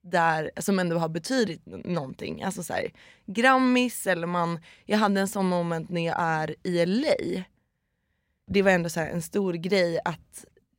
där, som ändå har betydit n- någonting. Alltså såhär, Grammis eller man, jag hade en sån moment när jag är i LA. Det var ändå så här, en stor grej att,